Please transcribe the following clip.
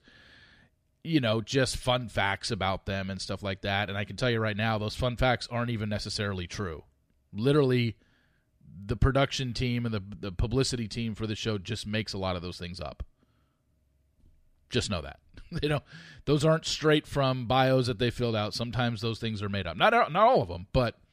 You know, just fun facts about them and stuff like that. And I can tell you right now, those fun facts aren't even necessarily true. Literally. The production team and the the publicity team for the show just makes a lot of those things up. Just know that you know those aren't straight from bios that they filled out. Sometimes those things are made up. Not all, not all of them, but